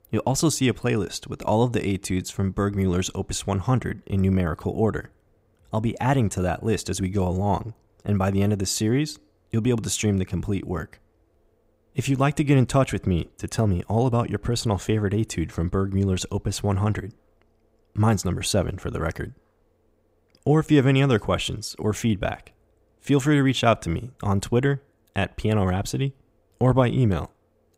you'll also see a playlist with all of the etudes from Bergmuller's Opus 100 in numerical order. I'll be adding to that list as we go along, and by the end of this series, you'll be able to stream the complete work. If you'd like to get in touch with me to tell me all about your personal favorite etude from Bergmuller's Opus 100, mine's number seven for the record. Or if you have any other questions or feedback, feel free to reach out to me on twitter at Piano pianorhapsody or by email